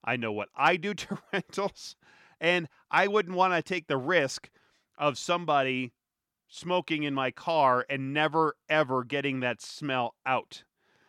i know what i do to rentals and i wouldn't want to take the risk of somebody smoking in my car and never ever getting that smell out.